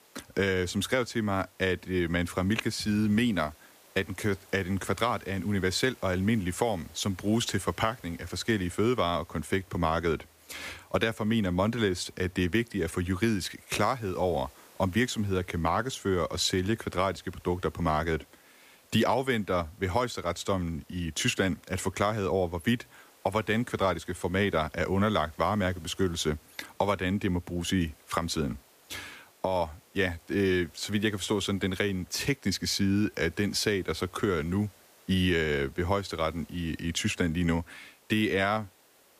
som skrev til mig, at man fra Milkes side mener, at en kvadrat er en universel og almindelig form, som bruges til forpakning af forskellige fødevarer og konfekt på markedet. Og derfor mener Mondelez, at det er vigtigt at få juridisk klarhed over, om virksomheder kan markedsføre og sælge kvadratiske produkter på markedet. De afventer ved højesteretsdommen i Tyskland at få klarhed over, hvorvidt, og hvordan kvadratiske formater er underlagt varemærkebeskyttelse, og hvordan det må bruges i fremtiden. Og ja, det, så vidt jeg kan forstå sådan den rene tekniske side af den sag, der så kører nu i, ved højesteretten i, i Tyskland lige nu, det er